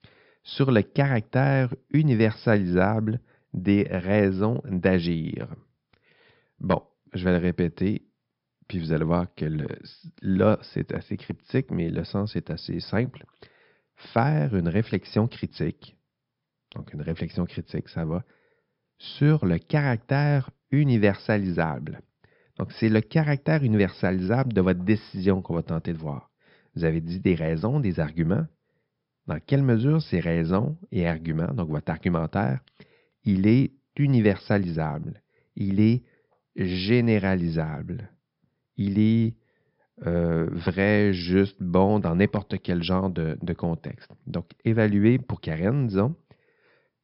sur le caractère universalisable des raisons d'agir. » Bon, je vais le répéter, puis vous allez voir que le, là, c'est assez cryptique, mais le sens est assez simple. « Faire une réflexion critique, donc une réflexion critique, ça va, sur le caractère universalisable, universalisable donc c'est le caractère universalisable de votre décision qu'on va tenter de voir vous avez dit des raisons des arguments dans quelle mesure ces raisons et arguments donc votre argumentaire il est universalisable il est généralisable il est euh, vrai juste bon dans n'importe quel genre de, de contexte donc évaluer pour karen disons